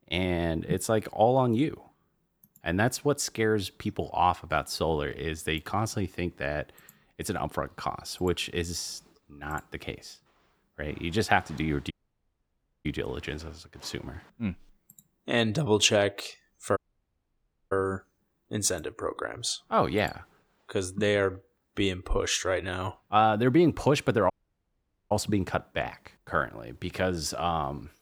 and it's like all on you. And that's what scares people off about solar is they constantly think that it's an upfront cost which is not the case. Right? You just have to do your due diligence as a consumer. And double check for incentive programs. Oh yeah. Cuz they're being pushed right now. Uh, they're being pushed but they're also being cut back currently because um